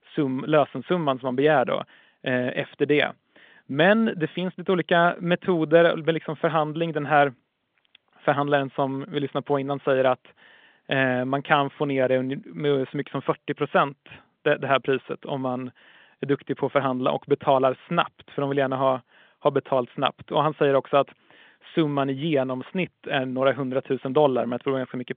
sum- lösensumman som man begär då, eh, efter det. Men det finns lite olika metoder med liksom förhandling. den här Förhandlaren som vi lyssnade på innan säger att eh, man kan få ner det med så mycket som 40 procent det här priset om man är duktig på att förhandla och betalar snabbt. För de vill gärna ha, ha betalt snabbt. och Han säger också att summan i genomsnitt är några hundratusen dollar. Men det beror ganska